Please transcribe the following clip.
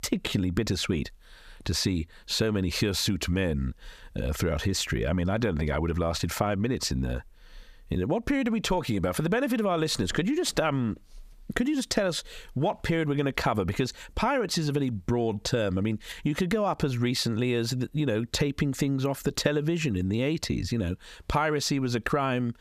bittersweet to see so many hirsute men uh, throughout history. I mean, I don't think I would have lasted five minutes in there. In the, what period are we talking about? For the benefit of our listeners, could you just um. Could you just tell us what period we're going to cover? Because pirates is a very broad term. I mean, you could go up as recently as, you know, taping things off the television in the 80s. You know, piracy was a crime